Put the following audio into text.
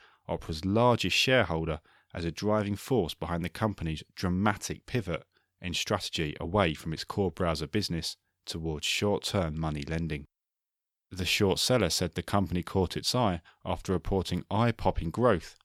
Opera's largest shareholder, as a driving force behind the company's dramatic pivot in strategy away from its core browser business towards short term money lending. The short seller said the company caught its eye after reporting eye popping growth